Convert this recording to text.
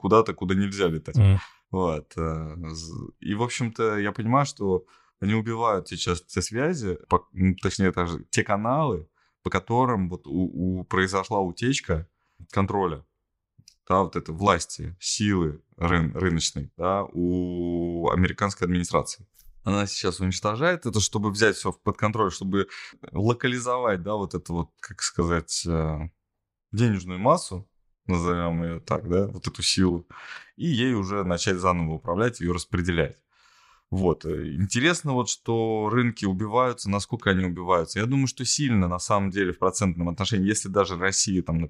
куда нельзя летать. Mm. Вот, и, в общем-то, я понимаю, что... Они убивают сейчас те связи, точнее те каналы, по которым вот у, у произошла утечка контроля, да, вот это власти, силы ры, рыночной да, у американской администрации. Она сейчас уничтожает это, чтобы взять все под контроль, чтобы локализовать, да, вот эту вот, как сказать, денежную массу, назовем ее так, да, вот эту силу, и ей уже начать заново управлять ее распределять. Вот интересно, вот что рынки убиваются, насколько они убиваются. Я думаю, что сильно, на самом деле, в процентном отношении. Если даже Россия, там,